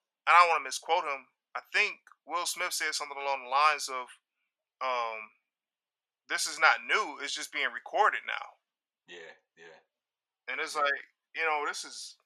and I don't want to misquote him. I think Will Smith said something along the lines of um this is not new. It's just being recorded now. Yeah. Yeah. And it's yeah. like, you know, this is